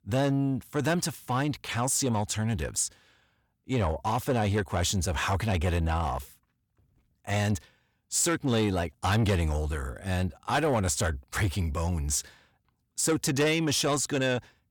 than for them to find calcium alternatives. You know, often I hear questions of how can I get enough? And certainly, like, I'm getting older and I don't want to start breaking bones so today michelle's going to